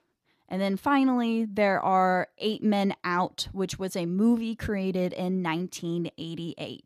And then finally there are Eight Men Out, which was a movie created in